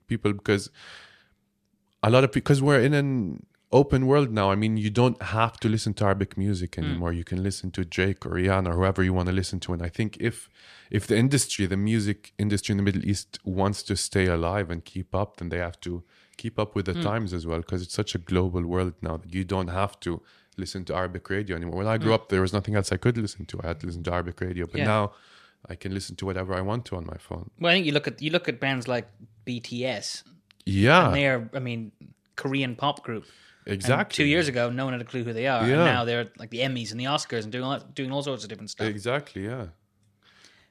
people because a lot of because we're in an open world now i mean you don't have to listen to arabic music anymore mm. you can listen to drake or or whoever you want to listen to and i think if if the industry the music industry in the middle east wants to stay alive and keep up then they have to keep up with the mm. times as well because it's such a global world now that you don't have to listen to Arabic radio anymore when I grew yeah. up there was nothing else I could listen to I had to listen to Arabic radio but yeah. now I can listen to whatever I want to on my phone well I think you look at you look at bands like BTS yeah they're I mean Korean pop group exactly and two years ago no one had a clue who they are yeah. and now they're like the Emmys and the Oscars and doing all, that, doing all sorts of different stuff exactly yeah